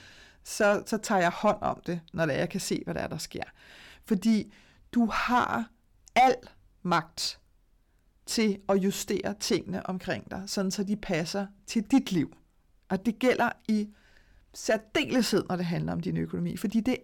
så, så tager jeg hånd om det, når jeg kan se, hvad der er, der sker. Fordi du har al magt til at justere tingene omkring dig, sådan så de passer til dit liv. Og det gælder i særdeleshed, når det handler om din økonomi, fordi det